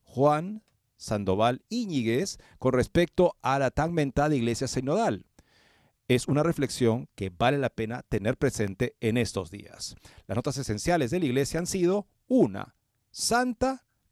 Juan Sandoval Iñiguez con respecto a la tan mentada Iglesia Seinodal. Es una reflexión que vale la pena tener presente en estos días. Las notas esenciales de la Iglesia han sido una, santa,